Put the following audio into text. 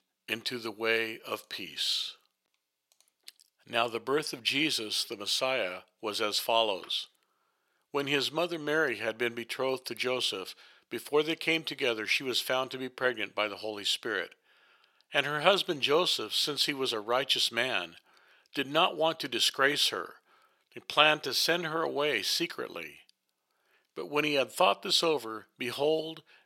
into the way of peace. Now, the birth of Jesus the Messiah was as follows When his mother Mary had been betrothed to Joseph, before they came together, she was found to be pregnant by the Holy Spirit. And her husband Joseph, since he was a righteous man, Did not want to disgrace her. They planned to send her away secretly. But when he had thought this over, behold,